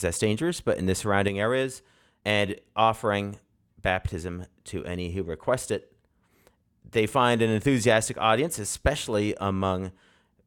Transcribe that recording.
that's dangerous, but in the surrounding areas, and offering baptism to any who request it. They find an enthusiastic audience, especially among,